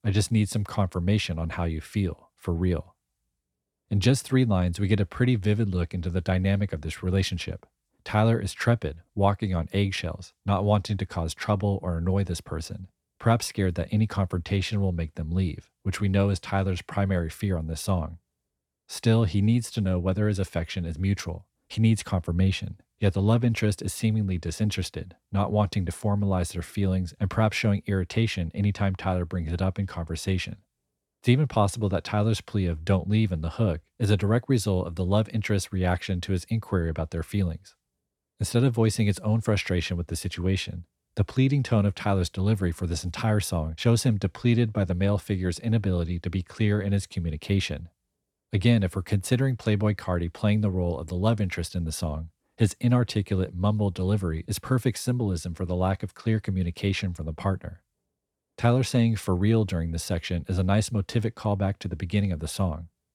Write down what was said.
I just need some confirmation on how you feel, for real. In just three lines, we get a pretty vivid look into the dynamic of this relationship. Tyler is trepid, walking on eggshells, not wanting to cause trouble or annoy this person. Perhaps scared that any confrontation will make them leave, which we know is Tyler's primary fear on this song. Still, he needs to know whether his affection is mutual. He needs confirmation, yet the love interest is seemingly disinterested, not wanting to formalize their feelings and perhaps showing irritation anytime Tyler brings it up in conversation. It's even possible that Tyler's plea of don't leave in the hook is a direct result of the love interest's reaction to his inquiry about their feelings. Instead of voicing its own frustration with the situation, the pleading tone of Tyler's delivery for this entire song shows him depleted by the male figure's inability to be clear in his communication. Again, if we're considering Playboy Cardi playing the role of the love interest in the song, his inarticulate, mumbled delivery is perfect symbolism for the lack of clear communication from the partner. Tyler saying for real during this section is a nice motivic callback to the beginning of the song,